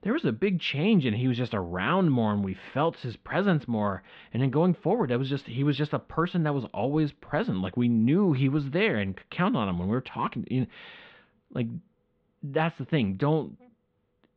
There was a big change, and he was just around more, and we felt his presence more. And then going forward, that was just he was just a person that was always present. Like we knew he was there and could count on him when we were talking. Like that's the thing. Don't